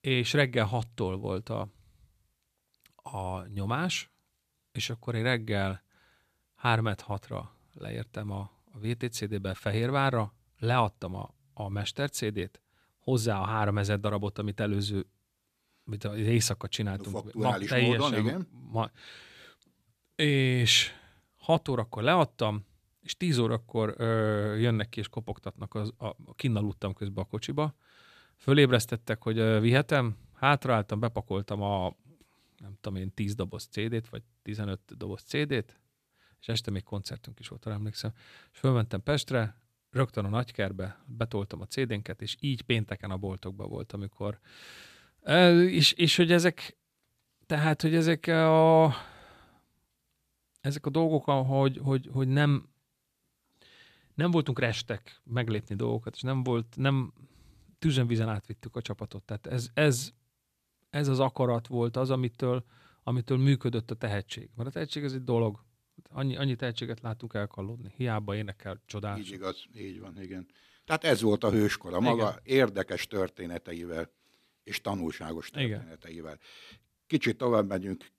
És reggel 6-tól volt a, a, nyomás, és akkor én reggel 3-6-ra leértem a, vtcd be Fehérvára, leadtam a, a mester cd hozzá a 3000 darabot, amit előző éjszaka csináltunk. A teljesen módon, igen. Ma... És 6 órakor leadtam, és 10 órakor ö, jönnek ki, és kopogtatnak, az, a, a kinnaludtam közben a kocsiba. Fölébresztettek, hogy vihetem, hátraálltam, bepakoltam a nem tudom én 10 doboz CD-t, vagy 15 doboz CD-t, és este még koncertünk is volt, arra emlékszem. És fölmentem Pestre, rögtön a nagykerbe, betoltam a cd és így pénteken a boltokba volt, amikor... És, és, hogy ezek... Tehát, hogy ezek a... Ezek a dolgok, ahogy, hogy, hogy, nem... Nem voltunk restek meglépni dolgokat, és nem volt... Nem, tűzön átvittük a csapatot. Tehát ez, ez, ez, az akarat volt az, amitől, amitől működött a tehetség. Mert a tehetség ez egy dolog. Annyi, annyi tehetséget látunk elkallódni, hiába énekel csodás. Így igaz, így van, igen. Tehát ez volt a hőskola igen. maga, érdekes történeteivel és tanulságos történeteivel. Igen. Kicsit tovább megyünk,